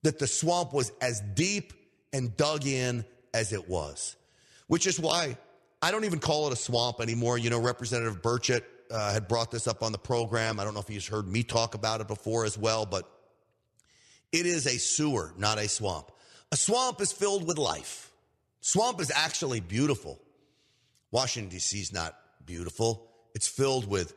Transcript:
that the swamp was as deep and dug in as it was, which is why I don't even call it a swamp anymore. You know, Representative Burchett uh, had brought this up on the program. I don't know if you heard me talk about it before as well, but it is a sewer, not a swamp. A swamp is filled with life. Swamp is actually beautiful. Washington D.C. is not beautiful. It's filled with.